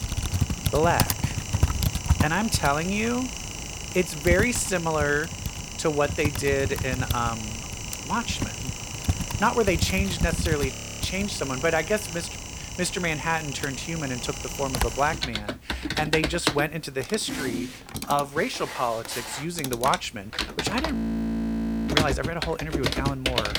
black and i'm telling you it's very similar to what they did in um, Watchmen, not where they changed necessarily changed someone, but I guess Mister Mister Manhattan turned human and took the form of a black man, and they just went into the history of racial politics using the Watchmen, which I didn't realize. I read a whole interview with Alan Moore